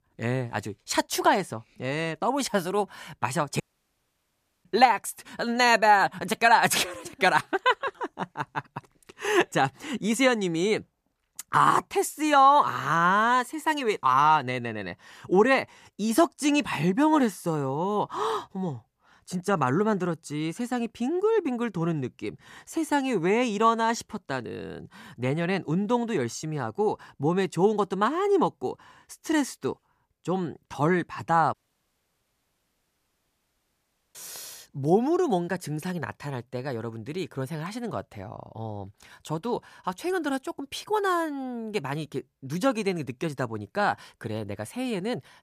예, 아주 샷 추가해서 예, 더블 샷으로 마셔 제 Next, 네벨, 잭라제 끄라, 라 자, 이세연님이 아 테스 형, 아 세상에 왜? 아, 네, 네, 네, 네. 올해 이석증이 발병을 했어요. 어머, 진짜 말로 만들었지. 세상이 빙글빙글 도는 느낌. 세상이 왜일어나 싶었다는. 내년엔 운동도 열심히 하고 몸에 좋은 것도 많이 먹고 스트레스도 좀덜 받아 몸으로 뭔가 증상이 나타날 때가 여러분들이 그런 생각을 하시는 것 같아요. 어, 저도 아, 최근 들어 조금 피곤한 게 많이 이렇게 누적이 되는 게 느껴지다 보니까 그래 내가 새해에는